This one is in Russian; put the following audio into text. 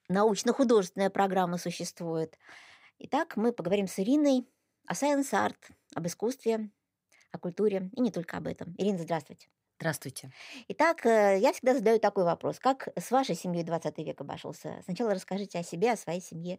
научно-художественная программа существует. Итак, мы поговорим с Ириной о Science Art, об искусстве, о культуре и не только об этом. Ирина, здравствуйте. Здравствуйте. Итак, я всегда задаю такой вопрос: Как с вашей семьей 20 век обошлся? Сначала расскажите о себе, о своей семье.